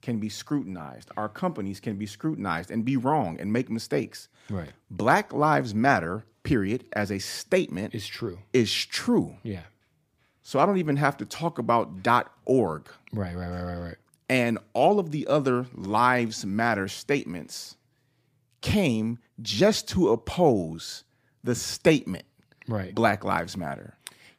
can be scrutinized our companies can be scrutinized and be wrong and make mistakes right. black lives matter period as a statement is true is true yeah so i don't even have to talk about .org right right right right right and all of the other lives matter statements came just to oppose the statement right. black lives matter